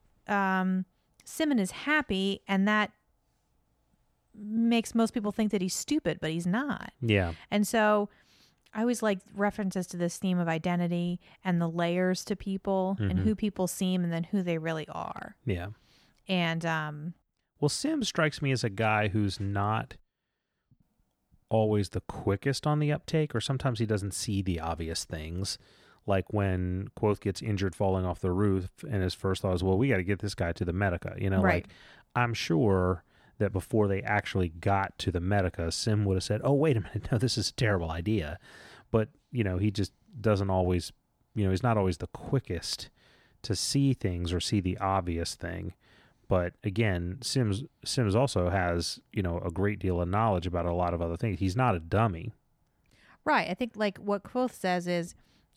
simon is happy and that makes most people think that he's stupid but he's not yeah and so i always like references to this theme of identity and the layers to people mm-hmm. and who people seem and then who they really are yeah and um well sim strikes me as a guy who's not always the quickest on the uptake or sometimes he doesn't see the obvious things like when quoth gets injured falling off the roof and his first thought is well we got to get this guy to the medica you know right. like i'm sure that before they actually got to the medica sim would have said oh wait a minute no this is a terrible idea but you know he just doesn't always you know he's not always the quickest to see things or see the obvious thing but again sims sims also has you know a great deal of knowledge about a lot of other things he's not a dummy right i think like what quoth says is